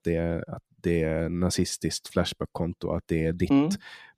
det är ett nazistiskt Flashback-konto, att det är ditt. Mm.